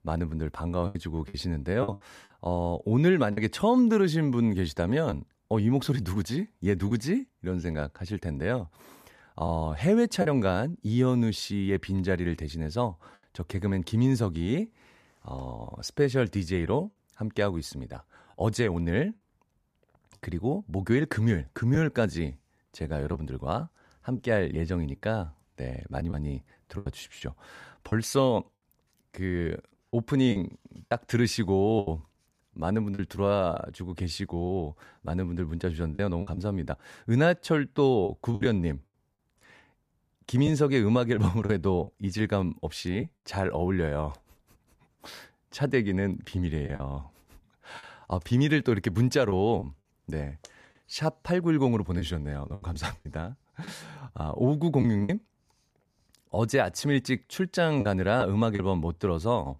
많은 분들 반가워 해주고 계시는데요. 어, 오늘 만약에 처음 들으신 분 계시다면, 어, 이 목소리 누구지? 얘 누구지? 이런 생각 하실 텐데요. 어, 해외 촬영관 이현우 씨의 빈자리를 대신해서 저 개그맨 김인석이 어, 스페셜 DJ로 함께하고 있습니다. 어제 오늘 그리고, 목요일, 금요일, 금요일까지 제가 여러분들과 함께 할 예정이니까, 네, 많이 많이 들어와 주십시오. 벌써, 그, 오프닝 딱 들으시고, 많은 분들 들어와 주고 계시고, 많은 분들 문자 주셨는데요. 너무 감사합니다. 은하철도 구부련님, 김인석의 음악 앨범으로 해도 이질감 없이 잘 어울려요. 차대기는 비밀이에요. 아, 비밀을 또 이렇게 문자로, 네. 샵8910으로 보내주셨네요. 너무 감사합니다. 아, 5906님? 어제 아침 일찍 출장 가느라 음악 앨범 못 들어서